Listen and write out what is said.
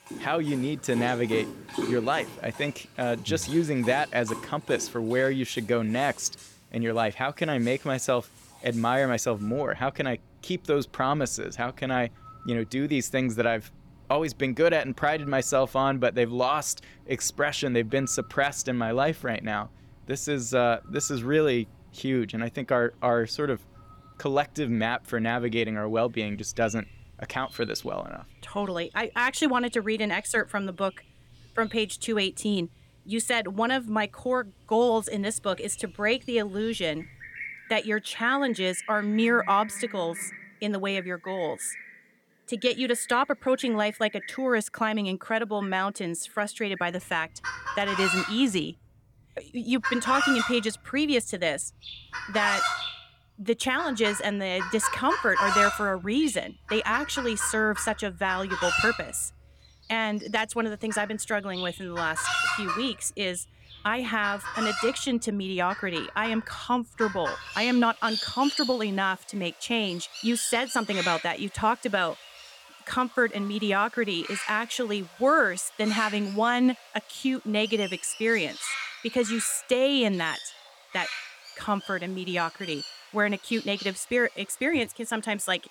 how you need to navigate your life. i think uh, just yes. using that as a compass for where you should go next in your life. how can i make myself admire myself more? how can i keep those promises? how can i, you know, do these things that i've Always been good at and prided myself on, but they've lost expression. They've been suppressed in my life right now. This is, uh, this is really huge. And I think our, our sort of collective map for navigating our well being just doesn't account for this well enough. Totally. I actually wanted to read an excerpt from the book from page 218. You said, One of my core goals in this book is to break the illusion that your challenges are mere obstacles in the way of your goals to get you to stop approaching life like a tourist climbing incredible mountains frustrated by the fact that it isn't easy you've been talking in pages previous to this that the challenges and the discomfort are there for a reason they actually serve such a valuable purpose and that's one of the things i've been struggling with in the last few weeks is i have an addiction to mediocrity i am comfortable i am not uncomfortable enough to make change you said something about that you talked about Comfort and mediocrity is actually worse than having one acute negative experience because you stay in that, that comfort and mediocrity, where an acute negative spirit experience can sometimes like